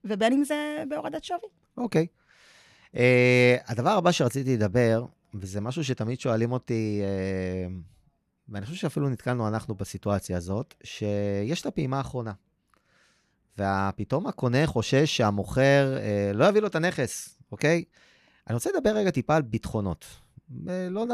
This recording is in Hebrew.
ובין אם זה בהורדת שווי. אוקיי. Okay. Uh, הדבר הבא שרציתי לדבר, וזה משהו שתמיד שואלים אותי, אה, ואני חושב שאפילו נתקלנו אנחנו בסיטואציה הזאת, שיש את הפעימה האחרונה, ופתאום הקונה חושש שהמוכר אה, לא יביא לו את הנכס, אוקיי? אני רוצה לדבר רגע טיפה על ביטחונות. לא